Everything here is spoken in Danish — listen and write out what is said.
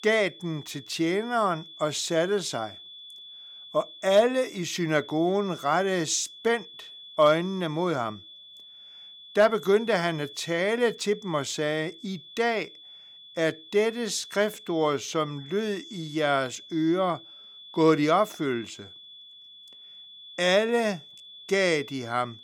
gav den til tjeneren og satte sig, og alle i synagogen rettede spændt øjnene mod ham. Der begyndte han at tale til dem og sagde, I dag at dette skriftord, som lød i jeres ører, gået i opfyldelse. Alle gav de ham